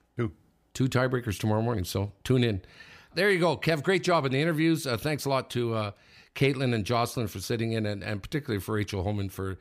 Two, two tiebreakers tomorrow morning. So tune in. There you go, Kev. Great job in the interviews. Uh, thanks a lot to uh, Caitlin and Jocelyn for sitting in, and, and particularly for Rachel Holman for